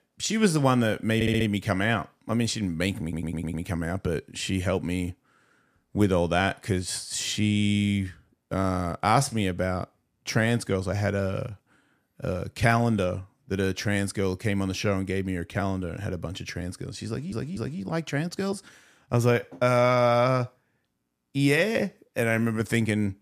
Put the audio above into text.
she was the one that made me come out. I mean, she didn't make me come out, but she helped me with all that because she uh, asked me about trans girls. I had a a calendar that a trans girl came on the show and gave me her calendar and had a bunch of trans girls. She's like, "You like trans girls?" I was like, "Uh, yeah." And I remember thinking,